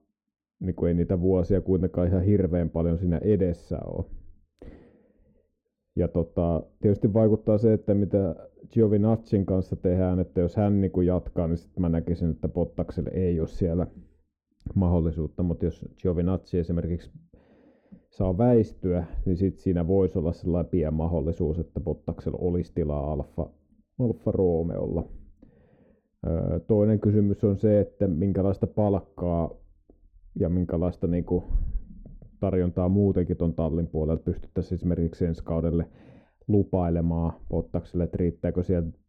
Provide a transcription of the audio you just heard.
niin kuin ei niitä vuosia kuitenkaan ihan hirveän paljon siinä edessä ole. Ja tota, tietysti vaikuttaa se, että mitä Giovinacin kanssa tehdään, että jos hän niin kuin jatkaa, niin sitten mä näkisin, että pottakselle ei ole siellä mahdollisuutta. Mutta jos Giovinacci esimerkiksi saa väistyä, niin sitten siinä voisi olla sellainen pieni mahdollisuus, että Pottaksella olisi tilaa Alfa, alfa Roomeolla. Öö, toinen kysymys on se, että minkälaista palkkaa ja minkälaista niin kuin, tarjontaa muutenkin tuon tallin puolella pystyttäisiin esimerkiksi ensi kaudelle lupailemaan Pottakselle, että riittääkö siellä,